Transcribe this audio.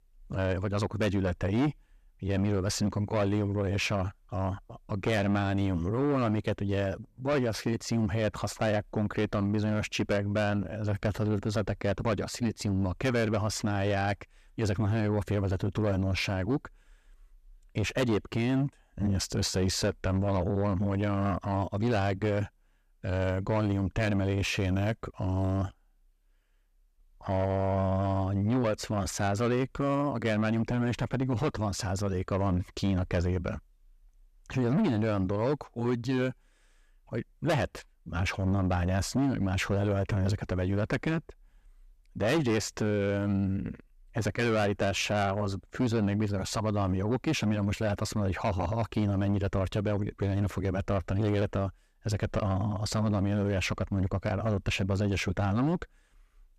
vagy azok a vegyületei, ugye miről beszélünk a kalliumról és a a, a germániumról, amiket ugye vagy a szilícium helyett használják konkrétan bizonyos csipekben ezeket az öltözeteket, vagy a szilíciummal keverve használják, ezek nagyon jó a félvezető tulajdonságuk. És egyébként, én ezt össze is szedtem valahol, hogy a, a, a világ e, gallium termelésének a, a 80%-a, a germánium termelésnek pedig a 60%-a van Kína kezébe. És ugye ez megint egy olyan dolog, hogy, hogy lehet máshonnan bányászni, vagy máshol előállítani ezeket a vegyületeket, de egyrészt ezek előállításához fűződnek bizonyos szabadalmi jogok is, amire most lehet azt mondani, hogy ha-ha-ha, Kína mennyire tartja be, hogy például fogja betartani a, ezeket a, a szabadalmi előállásokat mondjuk akár adott esetben az Egyesült Államok,